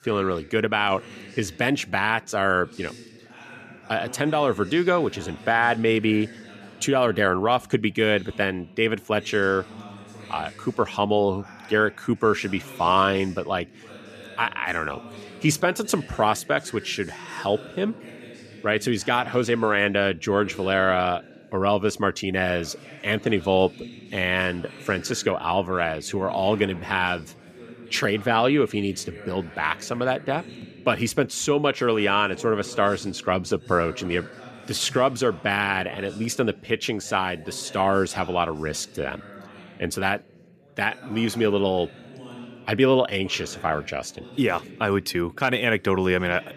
feeling really good about. His bench bats are, you know, a ten dollar Verdugo, which isn't bad, maybe two dollar Darren Ruff could be good, but then David Fletcher, uh, Cooper Hummel, Garrett Cooper should be fine, but like I, I don't know, he spent on some prospects which should help him. Right so he's got Jose Miranda, George Valera, Aurelvis Martinez, Anthony Volpe and Francisco Alvarez who are all going to have trade value if he needs to build back some of that depth but he spent so much early on it's sort of a stars and scrubs approach and the the scrubs are bad and at least on the pitching side the stars have a lot of risk to them and so that that leaves me a little I'd be a little anxious if I were Justin. Yeah, I would too. Kind of anecdotally, I mean, a,